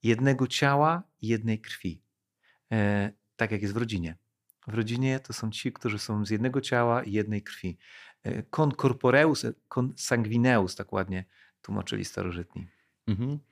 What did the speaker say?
jednego ciała i jednej krwi. Tak jak jest w rodzinie. W rodzinie to są ci, którzy są z jednego ciała i jednej krwi. Kon konsangwineus tak ładnie tłumaczyli starożytni. Mhm.